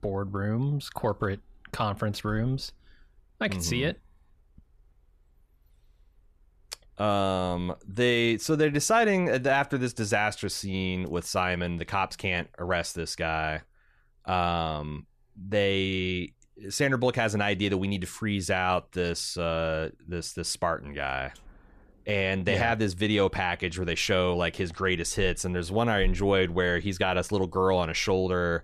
boardrooms, corporate conference rooms, I can mm-hmm. see it. Um, they so they're deciding after this disastrous scene with Simon, the cops can't arrest this guy. Um, they, Sandra Bullock, has an idea that we need to freeze out this uh, this this Spartan guy. And they yeah. have this video package where they show like his greatest hits, and there's one I enjoyed where he's got this little girl on his shoulder,